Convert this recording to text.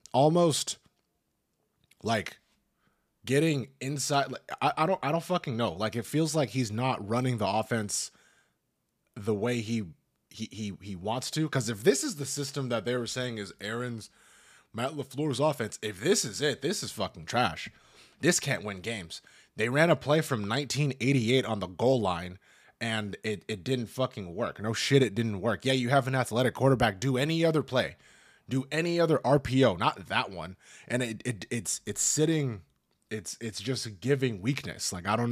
almost like, Getting inside like I, I don't I don't fucking know. Like it feels like he's not running the offense the way he he he, he wants to. Cause if this is the system that they were saying is Aaron's Matt LaFleur's offense, if this is it, this is fucking trash. This can't win games. They ran a play from nineteen eighty eight on the goal line and it, it didn't fucking work. No shit, it didn't work. Yeah, you have an athletic quarterback. Do any other play. Do any other RPO, not that one, and it it it's it's sitting it's it's just giving weakness like i don't